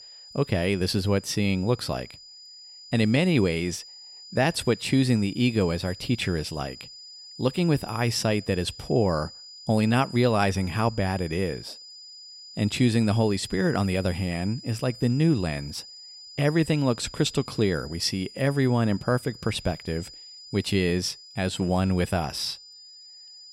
okay, this is what seeing looks like. And in many ways, that's what choosing the ego as our teacher is like looking with eyesight that is poor, only not realizing how bad it is. And choosing the Holy Spirit, on the other hand, is like the new lens. Everything looks crystal clear. We see everyone in perfect perspective, which is as one with us.